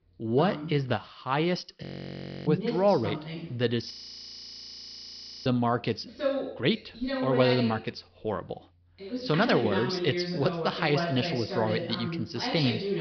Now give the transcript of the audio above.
what is the highest withdrawal rate that is sustainable, the market's great or whether the market's horrible? So, in other words, it's what's the highest initial withdrawal rate that you can sustain,